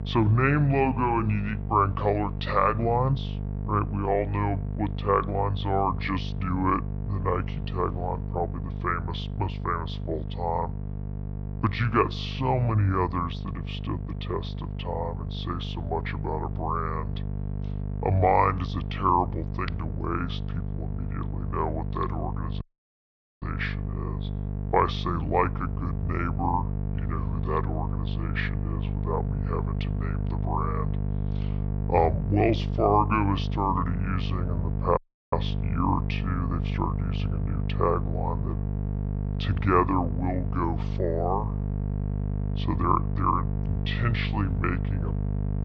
so name logo and unique brand color taglines right we all know what taglines are just do it the nike tagline probably the famous, most famous of all time but you've got so many others that have stood the test of time and say so much about a brand. A mind is a terrible thing to waste. People immediately know what that organization is. If I say, like a good neighbor, you know who that organization is without me having to name the brand. Um, Wells Fargo has started using, in the past year or two, they've started using a new tagline that together will go far. So they're, they're intentionally making a,